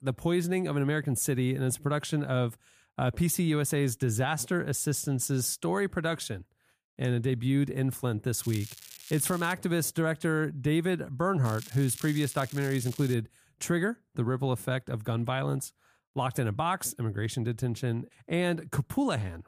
The Poisoning of an American City, and it's a production of uh, PCUSA's Disaster Assistance's story production, and it debuted in Flint this week. It's from activist director David Bernhardt, whose previous documentaries included Trigger, The Ripple Effect of Gun Violence. Locked in a box, immigration detention, and Kapulahan,